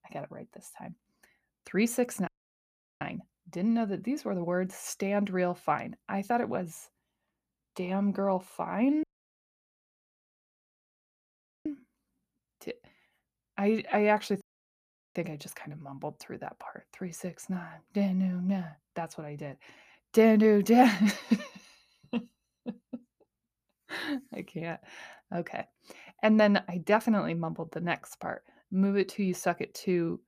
I got it right this time. Three six nine. Didn't know that these were the words. Stand real fine. I thought it was, damn girl fine. I I actually think I just kind of mumbled through that part. Three six nine. That's what I did. I can't. Okay, and then I definitely mumbled the next part. Move it to you, suck it to.